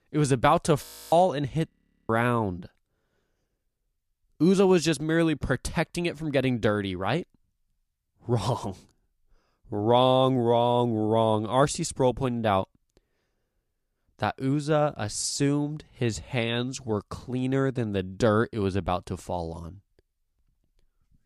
It was about to fall and hit ground. Uzzah was just merely protecting it from getting dirty, right? Wrong. wrong, wrong, wrong. R.C. Sproul pointed out that Uzzah assumed his hands were cleaner than the dirt it was about to fall on.